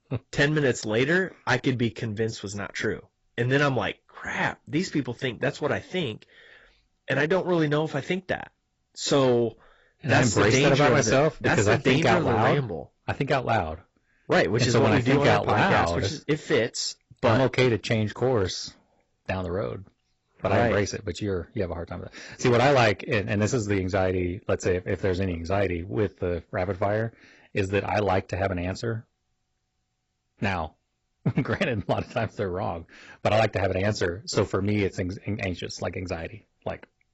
ten minutes later I could be convinced was not true, and then I'm like, "Crap, these people think that's what I think," and I don't really know if I think that. So, and that's I embrace the danger that about myself the, because I the think out of the loud. Ramble. I think out loud, right? Which and is so what when we I think do out on our podcast. Loud, which is it fits. but. I'm okay to change course down the road, but right. I embrace it. But you're you have a hard time with that. See, yeah. what I like, and, and this is the anxiety. Let's say if, if there's any anxiety with the rapid fire. Is that I like to have an answer. Now, granted, a lot of times they're wrong, but I like to have an answer. So for me, it's anx- anxious, like anxiety, like,